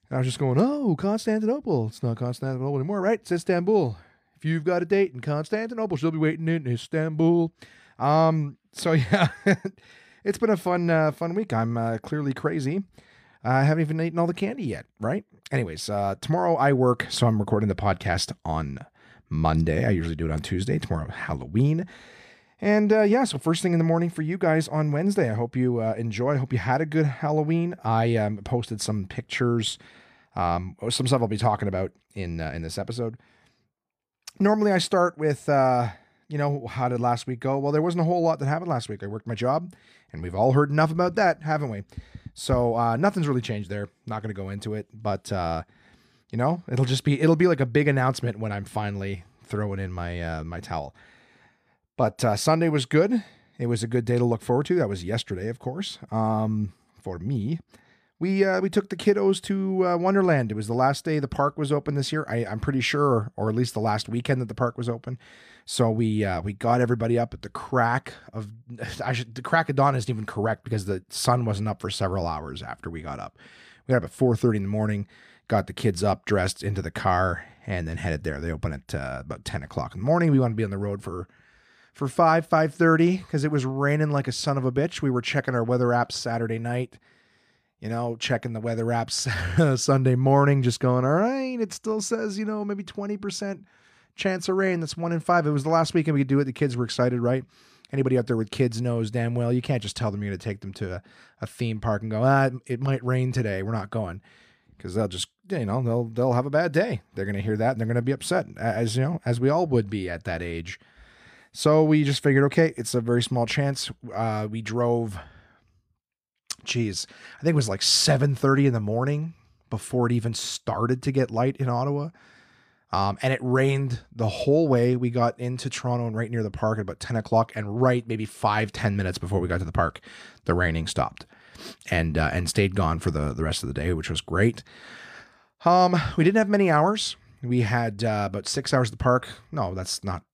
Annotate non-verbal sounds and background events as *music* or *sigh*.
And I was just going, oh, Constantinople. It's not Constantinople anymore, right? It's Istanbul. If you've got a date in Constantinople. She'll be waiting in Istanbul. Um, so yeah, *laughs* it's been a fun, uh, fun week. I'm uh, clearly crazy. Uh, I haven't even eaten all the candy yet, right? Anyways, uh, tomorrow I work, so I'm recording the podcast on Monday. I usually do it on Tuesday. Tomorrow Halloween, and uh, yeah, so first thing in the morning for you guys on Wednesday. I hope you uh, enjoy. I hope you had a good Halloween. I um, posted some pictures. Um, some stuff I'll be talking about in uh, in this episode normally i start with uh, you know how did last week go well there wasn't a whole lot that happened last week i worked my job and we've all heard enough about that haven't we so uh, nothing's really changed there not going to go into it but uh, you know it'll just be it'll be like a big announcement when i'm finally throwing in my uh, my towel but uh, sunday was good it was a good day to look forward to that was yesterday of course um, for me we uh, we took the kiddos to uh, Wonderland. It was the last day the park was open this year. I, I'm pretty sure, or, or at least the last weekend that the park was open. So we uh, we got everybody up at the crack of I should the crack of dawn isn't even correct because the sun wasn't up for several hours after we got up. We got up at 30 in the morning, got the kids up, dressed, into the car, and then headed there. They open at uh, about 10 o'clock in the morning. We want to be on the road for for five 5:30 because it was raining like a son of a bitch. We were checking our weather apps Saturday night. You know, checking the weather apps *laughs* Sunday morning, just going. All right, it still says you know maybe twenty percent chance of rain. That's one in five. It was the last weekend we could do it. The kids were excited, right? Anybody out there with kids knows damn well you can't just tell them you're gonna take them to a, a theme park and go. Ah, it might rain today. We're not going because they'll just you know they'll they'll have a bad day. They're gonna hear that and they're gonna be upset, as you know, as we all would be at that age. So we just figured, okay, it's a very small chance. Uh, We drove. Geez, I think it was like 7 30 in the morning before it even started to get light in Ottawa. Um, and it rained the whole way. We got into Toronto and right near the park at about 10 o'clock, and right maybe five, 10 minutes before we got to the park, the raining stopped and uh, and stayed gone for the, the rest of the day, which was great. Um, we didn't have many hours. We had uh, about six hours at the park. No, that's not